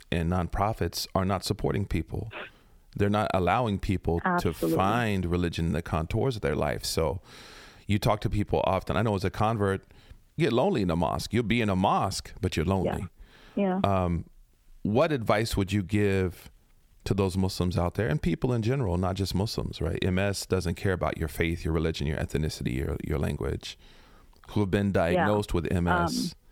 and nonprofits are not supporting people. They're not allowing people Absolutely. to find religion in the contours of their life. So you talk to people often, I know as a convert, you get lonely in a mosque. You'll be in a mosque, but you're lonely. Yeah. yeah. Um what advice would you give to those muslims out there and people in general not just muslims right ms doesn't care about your faith your religion your ethnicity your, your language who have been diagnosed yeah. with ms